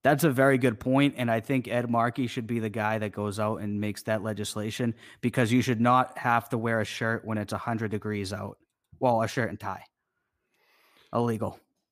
that's a very good point and i think ed markey should be the guy that goes out and makes that legislation because you should not have to wear a shirt when it's 100 degrees out. well a shirt and tie illegal